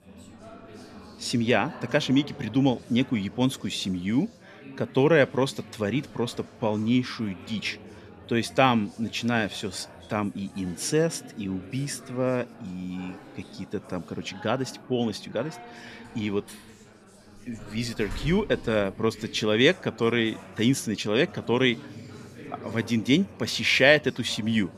семья. Такаши Мики придумал некую японскую семью которая просто творит просто полнейшую дичь. То есть там, начиная все с... Там и инцест, и убийство, и какие-то там, короче, гадость, полностью гадость. И вот Visitor Q — это просто человек, который... Таинственный человек, который в один день посещает эту семью.